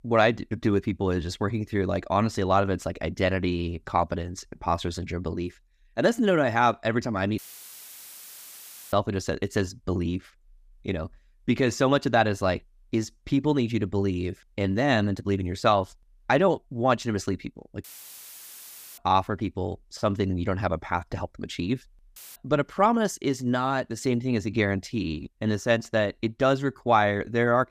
what I do with people is just working through, like, honestly, a lot of it's like identity, competence, imposter syndrome, belief. And that's the note I have every time I meet myself, it just says it says believe, you know, because so much of that is like is people need you to believe in them and to believe in yourself. I don't want you to mislead people. Like offer people something you don't have a path to help them achieve. but a promise is not the same thing as a guarantee in the sense that it does require there are